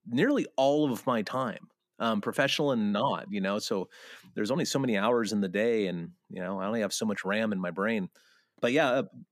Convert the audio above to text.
nearly all of my time, um, professional and not. You know, so there's only so many hours in the day, and you know, I only have so much RAM in my brain. But yeah, uh,